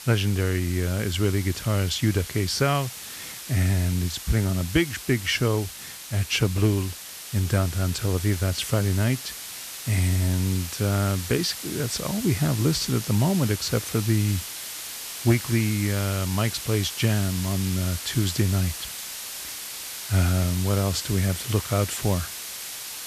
legendary uh, Israeli guitarist Yuda Keisal. And he's putting on a big, big show at Shablul in downtown Tel Aviv. That's Friday night. And uh, basically, that's all we have listed at the moment, except for the weekly uh, Mike's Place Jam on uh, Tuesday night. Um, what else do we have to look out for?